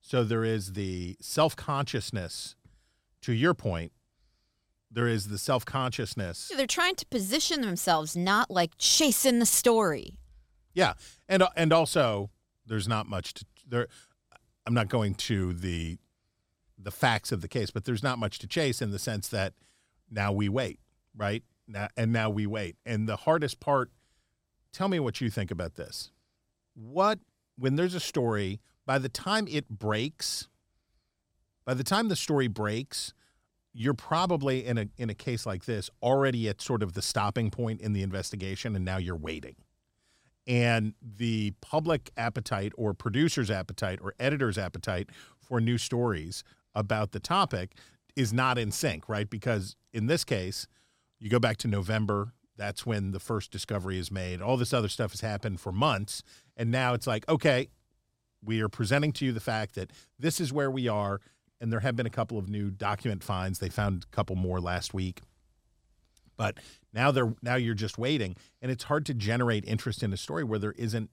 so there is the self-consciousness to your point there is the self-consciousness. So they're trying to position themselves not like chasing the story yeah and, and also there's not much to there i'm not going to the the facts of the case but there's not much to chase in the sense that now we wait right now and now we wait and the hardest part. Tell me what you think about this. What, when there's a story, by the time it breaks, by the time the story breaks, you're probably in a, in a case like this already at sort of the stopping point in the investigation and now you're waiting. And the public appetite or producer's appetite or editor's appetite for new stories about the topic is not in sync, right? Because in this case, you go back to November that's when the first discovery is made all this other stuff has happened for months and now it's like okay we are presenting to you the fact that this is where we are and there have been a couple of new document finds they found a couple more last week but now they're now you're just waiting and it's hard to generate interest in a story where there isn't